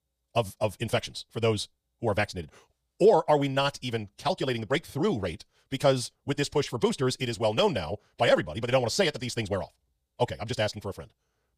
of, of infections for those who are vaccinated? Or are we not even calculating the breakthrough rate because with this push for boosters, it is well known now by everybody, but they don't want to say it that these things wear off? Okay, I'm just asking for a friend.